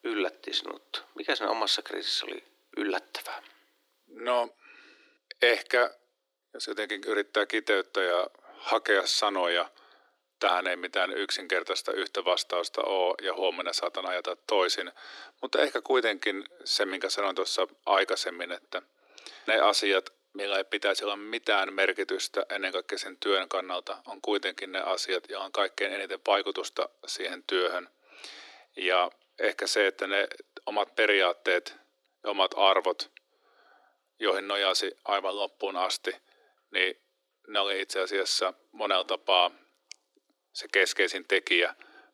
yllätti sinut? Mikä siinä omassa kriisissä oli yllättävää? No ehkä, jos jotenkin yrittää kiteyttää ja hakea sanoja, tähän ei mitään yksinkertaista yhtä vastausta ole ja huomenna saatan ajata toisin. Mutta ehkä kuitenkin se, minkä sanoin tuossa aikaisemmin, että ne asiat, millä ei pitäisi olla mitään merkitystä ennen kaikkea sen työn kannalta, on kuitenkin ne asiat, joilla on kaikkein eniten vaikutusta siihen työhön – ja ehkä se, että ne omat periaatteet, omat arvot, joihin nojasi aivan loppuun asti, niin ne oli itse asiassa monella tapaa se keskeisin tekijä,